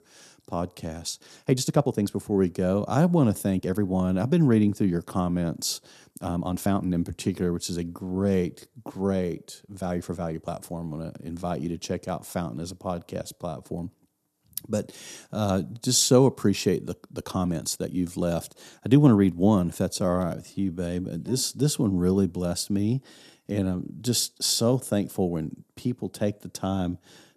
podcast. Hey, just a couple of things before we go. I want to thank everyone. I've been reading through your comments. Um, on Fountain in particular, which is a great, great value for value platform. I want to invite you to check out Fountain as a podcast platform. But uh, just so appreciate the, the comments that you've left. I do want to read one, if that's all right with you, babe. This, this one really blessed me. And I'm just so thankful when people take the time